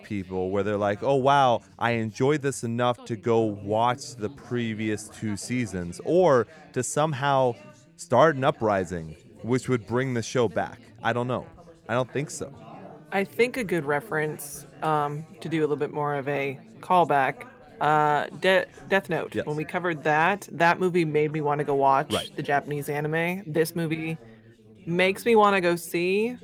people where they're like, oh, wow, I enjoyed this enough to go watch the previous two seasons or to somehow start an uprising, which would bring the show back? I don't know. I don't think so. I think a good reference um, to do a little bit more of a callback. Uh, De- Death Note. Yes. When we covered that, that movie made me want to go watch right. the Japanese anime. This movie makes me want to go see